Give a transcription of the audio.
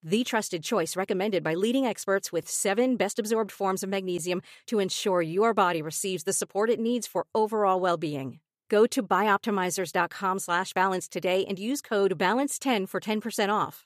the trusted choice recommended by leading experts with 7 best absorbed forms of magnesium to ensure your body receives the support it needs for overall well-being. Go to biooptimizers.com/balance today and use code BALANCE10 for 10% off.